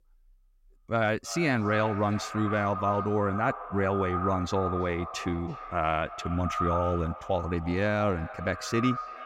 CN Rail runs through Val-d'Or, and that railway runs all the way to uh, to Montreal and Trois-Rivières and Quebec City,